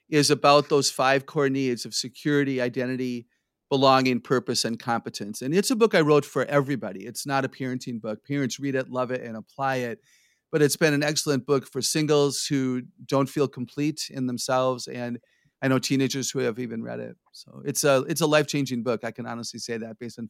is about those five core needs of security, identity, belonging, purpose and competence. And it's a book I wrote for everybody. It's not a parenting book. Parents read it, love it and apply it, but it's been an excellent book for singles who don't feel complete in themselves and I know teenagers who have even read it. So it's a it's a life-changing book. I can honestly say that based on